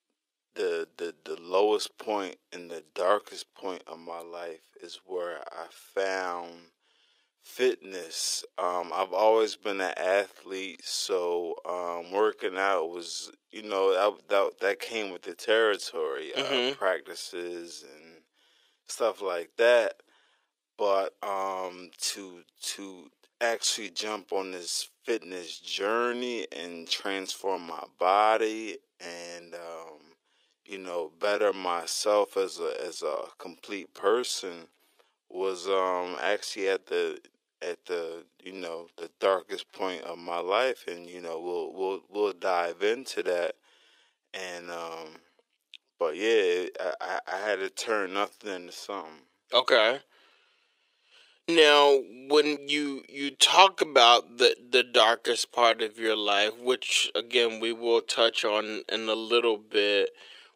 the, the, the lowest point and the darkest point of my life is where I found fitness. Um, I've always been an athlete, so um, working out was you know that that, that came with the territory, uh, mm-hmm. practices and stuff like that. But um, to to actually jump on this fitness journey and transform my body and um, you know better myself as a as a complete person was um, actually at the at the you know the darkest point of my life. And you know we'll we'll, we'll dive into that and. Um, yeah, I, I had to turn nothing into something. Okay. Now, when you, you talk about the the darkest part of your life, which again we will touch on in a little bit,